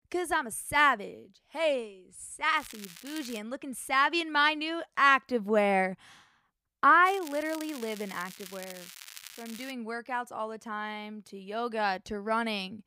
Cause I'm a savage. Hey, sassy, bougie, and looking savvy in my new activewear. I literally live in activewear from doing workouts all the time to yoga to running